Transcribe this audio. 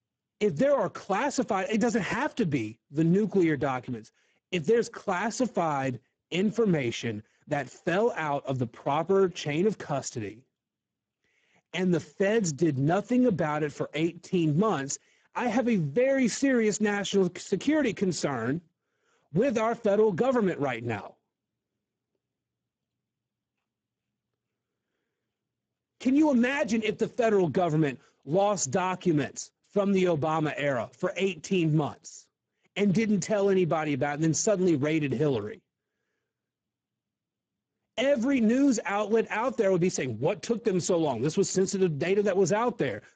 If there are classified, it doesn't have to be the nuclear documents, if there's classified information that fell out of the proper chain of custody and the feds did nothing about it for 18 months, I have a very serious national security concern with our federal government right now. Can you imagine if the federal government lost documents from the Obama era for 18 months and didn't tell anybody about it and then suddenly raided Hillary? Every news outlet out there would be saying, What took them so long? This was sensitive data that was out there.